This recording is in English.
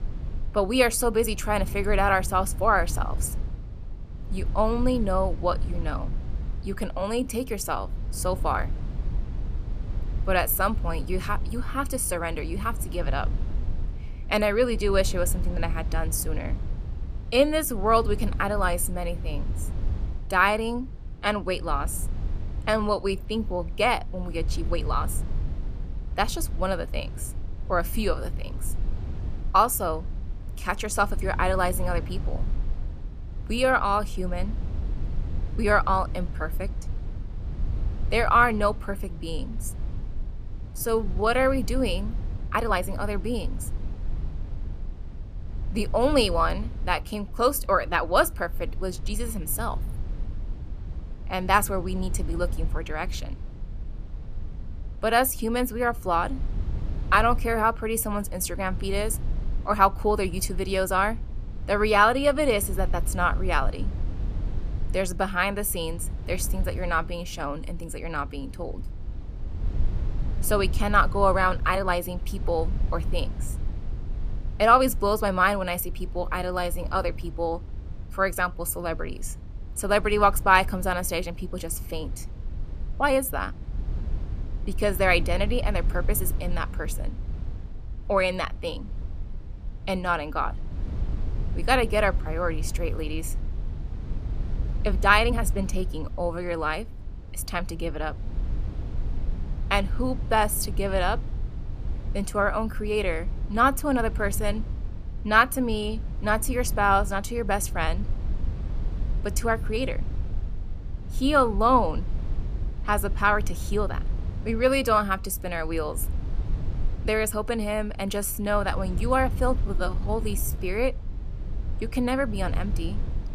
But we are so busy trying to figure it out ourselves for ourselves. You only know what you know. You can only take yourself so far. But at some point, you, ha- you have to surrender. You have to give it up. And I really do wish it was something that I had done sooner. In this world, we can idolize many things: dieting and weight loss, and what we think we'll get when we achieve weight loss. That's just one of the things, or a few of the things. Also, catch yourself if you're idolizing other people. We are all human. We are all imperfect. There are no perfect beings. So, what are we doing idolizing other beings? The only one that came close to, or that was perfect was Jesus himself. And that's where we need to be looking for direction. But as humans, we are flawed. I don't care how pretty someone's Instagram feed is or how cool their YouTube videos are, the reality of it is, is that that's not reality. There's behind the scenes, there's things that you're not being shown and things that you're not being told. So we cannot go around idolizing people or things. It always blows my mind when I see people idolizing other people, for example, celebrities. Celebrity walks by, comes on a stage, and people just faint. Why is that? Because their identity and their purpose is in that person or in that thing and not in God. We gotta get our priorities straight, ladies. If dieting has been taking over your life, it's time to give it up. And who best to give it up than to our own Creator, not to another person, not to me, not to your spouse, not to your best friend, but to our Creator. He alone has the power to heal that. We really don't have to spin our wheels. There is hope in Him, and just know that when you are filled with the Holy Spirit, you can never be unempty,